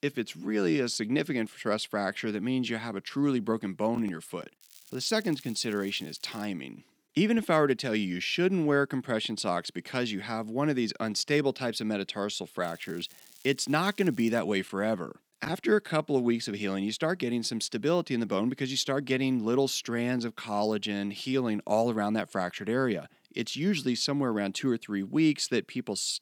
if it's really a significant stress fracture that means you have a truly broken bone in your foot. The second consideration is timing. Even if I were to tell you you shouldn't wear compression socks because you have one of these unstable types of metatarsal fractures, it's not going to be that way forever. After a couple of weeks of healing, you start getting some stability in the bone because you start getting little strands of collagen healing all around that fractured area. It's usually somewhere around two or three weeks that people